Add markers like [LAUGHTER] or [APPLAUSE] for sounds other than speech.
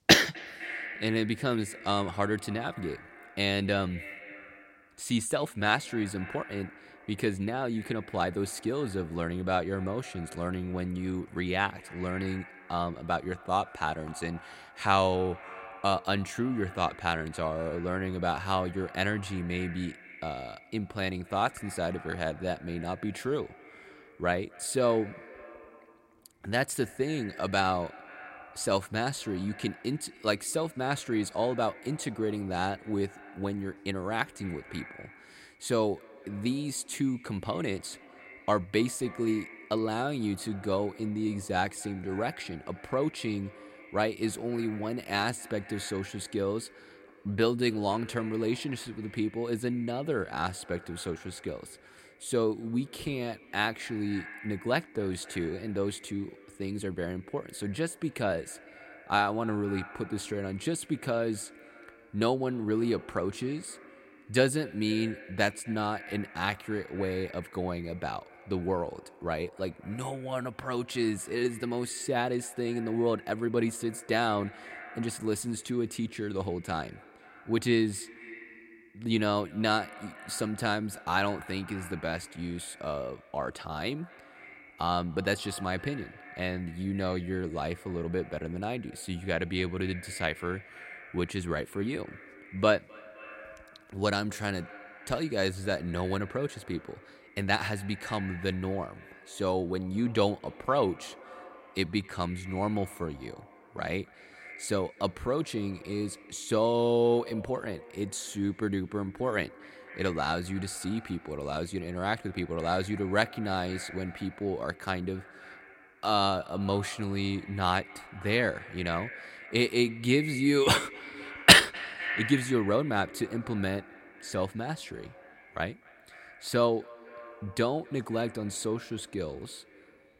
[COUGHS] and it becomes um, harder to navigate and. Um, See, self mastery is important because now you can apply those skills of learning about your emotions, learning when you react, learning um, about your thought patterns and how uh, untrue your thought patterns are, or learning about how your energy may be uh, implanting thoughts inside of your head that may not be true, right? So that's the thing about self mastery you can int- like self mastery is all about integrating that with when you're interacting with people so these two components are basically allowing you to go in the exact same direction approaching right is only one aspect of social skills Building long term relationships with the people is another aspect of social skills. So, we can't actually neglect those two. And those two things are very important. So, just because I want to really put this straight on just because no one really approaches doesn't mean that's not an accurate way of going about the world, right? Like, no one approaches. It is the most saddest thing in the world. Everybody sits down and just listens to a teacher the whole time. Which is, you know, not sometimes I don't think is the best use of our time. Um, but that's just my opinion. And you know your life a little bit better than I do. So you got to be able to decipher which is right for you. But what I'm trying to tell you guys is that no one approaches people, and that has become the norm. So when you don't approach, it becomes normal for you, right? so approaching is so important it's super duper important it allows you to see people it allows you to interact with people it allows you to recognize when people are kind of uh, emotionally not there you know it, it gives you [COUGHS] it gives you a roadmap to implement self-mastery right so don't neglect on social skills